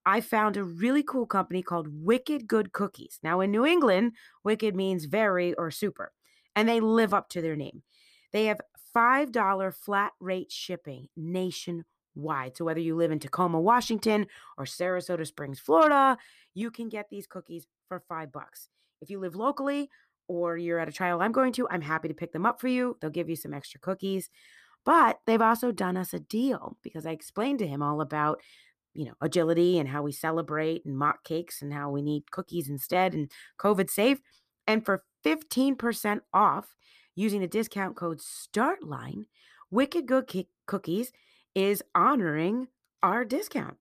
I found a really cool company called Wicked Good Cookies. Now in New England, wicked means very or super and they live up to their name they have five dollar flat rate shipping nationwide so whether you live in tacoma washington or sarasota springs florida you can get these cookies for five bucks if you live locally or you're at a trial i'm going to i'm happy to pick them up for you they'll give you some extra cookies but they've also done us a deal because i explained to him all about you know agility and how we celebrate and mock cakes and how we need cookies instead and covid safe and for 15% off using the discount code Startline, Wicked Good Cookies is honoring our discount,